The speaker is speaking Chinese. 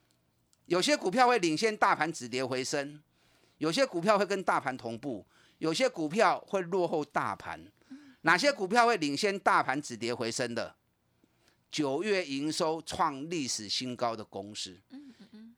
，有些股票会领先大盘止跌回升，有些股票会跟大盘同步，有些股票会落后大盘。哪些股票会领先大盘止跌回升的？九月营收创历史新高。的公司，